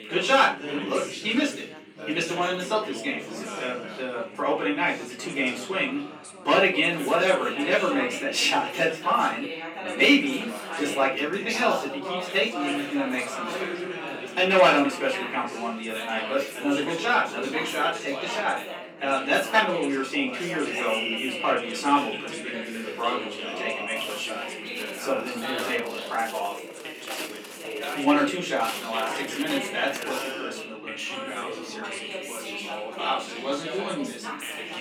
good shot. Good look. He missed it. He missed the one in the Celtics games it's a, uh, uh, for opening night. It's a two game swing. But again, whatever. He never makes that shot. That's fine. Maybe, just like everything else, if he keeps taking it, he's going to make some of those. And no, I don't especially count the one the other night, but another good shot. Another big shot. Take the shot. Uh, that's kind of what we were seeing two years ago. When he was part of the ensemble because again, we knew that Brogdon was going to take and make those shots. So then he was able to crack off one or two shots in the last six minutes. That's what the Chris Middleton shootout series of tweets was all about. He wasn't doing this.